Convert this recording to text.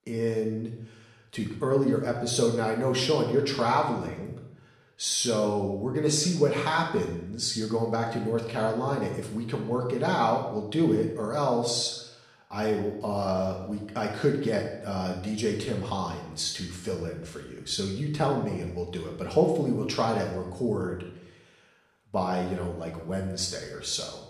in to earlier episode. Now I know Sean, you're traveling. So we're going to see what happens. You're going back to North Carolina. If we can work it out, we'll do it or else I uh, we, I could get uh, DJ Tim Hines to fill in for you. So you tell me and we'll do it. But hopefully we'll try to record by, you know, like Wednesday or so.